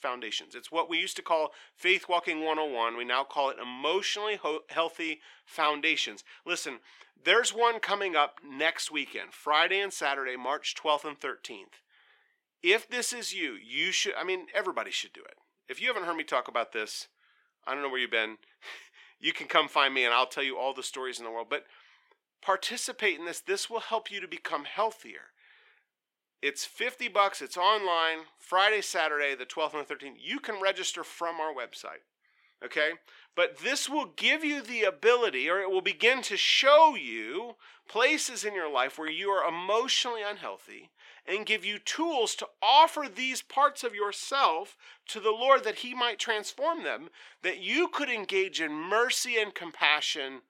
foundations? It's what we used to call Faith Walking 101. We now call it Emotionally ho- Healthy Foundations. Listen, there's one coming up next weekend, Friday and Saturday, March 12th and 13th. If this is you, you should, I mean, everybody should do it. If you haven't heard me talk about this, I don't know where you've been. you can come find me and I'll tell you all the stories in the world. But participate in this, this will help you to become healthier. It's 50 bucks. It's online Friday, Saturday, the 12th, and the 13th. You can register from our website. Okay? But this will give you the ability, or it will begin to show you places in your life where you are emotionally unhealthy and give you tools to offer these parts of yourself to the Lord that He might transform them, that you could engage in mercy and compassion